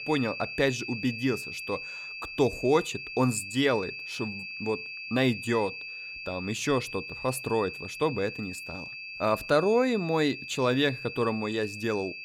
понял, опять же, убедился, что кто хочет, он сделает, чтобы вот найдет там еще что-то, построит во что бы это ни стало. А второй мой человек, которому я сделал